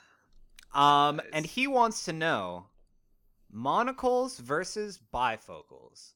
Um, nice. And he wants to know: monocles versus bifocals.